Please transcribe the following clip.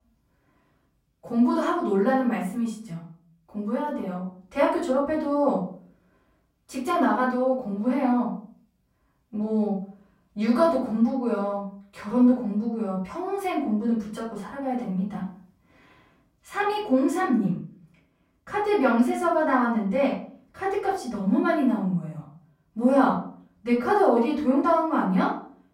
공부도 하고 놀라는 말씀이시죠. 공부해야 돼요. 대학교 졸업해도, 직장 나가도 공부해요. 뭐, 육아도 공부고요. 결혼도 공부고요. 평생 공부는 붙잡고 살아가야 됩니다. 3203님, 카드 명세서가 나왔는데, 카드 값이 너무 많이 나온 거예요. 뭐야? 내 카드 어디에 도용당한 거 아니야?